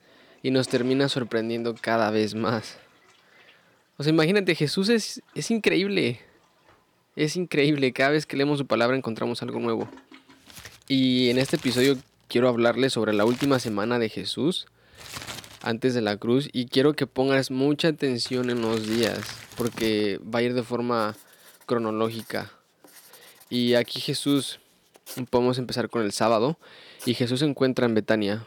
y nos termina sorprendiendo cada vez más o sea imagínate Jesús es, es increíble es increíble cada vez que leemos su palabra encontramos algo nuevo y en este episodio Quiero hablarles sobre la última semana de Jesús antes de la cruz y quiero que pongas mucha atención en los días porque va a ir de forma cronológica. Y aquí Jesús, podemos empezar con el sábado, y Jesús se encuentra en Betania,